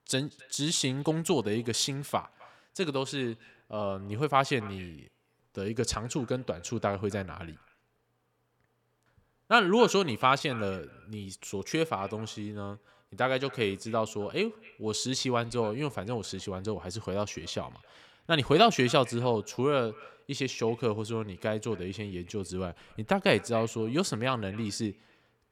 执,执行工作的一个心法，这个都是呃，你会发现你的一个长处跟短处大概会在哪里。那如果说你发现了你所缺乏的东西呢，你大概就可以知道说，哎。我实习完之后，因为反正我实习完之后，我还是回到学校嘛。那你回到学校之后，除了一些修课，或者说你该做的一些研究之外，你大概也知道说有什么样能力是